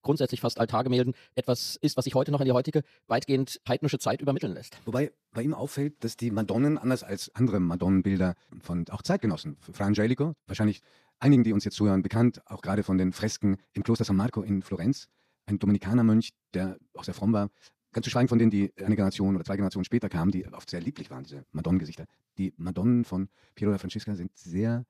grundsätzlich fast Altargemälden etwas ist, was sich heute noch in die heutige weitgehend heidnische Zeit übermitteln lässt. Wobei bei ihm auffällt, dass die Madonnen anders als andere Madonnenbilder von auch Zeitgenossen, Fra Angelico, wahrscheinlich einigen, die uns jetzt zuhören, bekannt, auch gerade von den Fresken. Im Kloster San Marco in Florenz ein Dominikanermönch, der auch sehr fromm war. Ganz zu schweigen von denen, die eine Generation oder zwei Generationen später kamen, die oft sehr lieblich waren. Diese Madonnengesichter. Die Madonnen von Piero da Francesca sind sehr